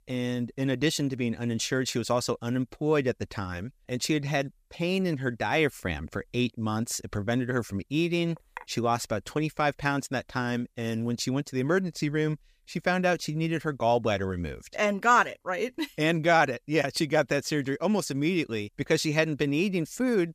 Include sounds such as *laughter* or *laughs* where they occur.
And in addition to being uninsured, she was also unemployed at the time. And she had had pain in her diaphragm for eight months. It prevented her from eating. She lost about 25 pounds in that time. And when she went to the emergency room, she found out she needed her gallbladder removed and got it, right? *laughs* and got it. Yeah, she got that surgery almost immediately because she hadn't been eating food.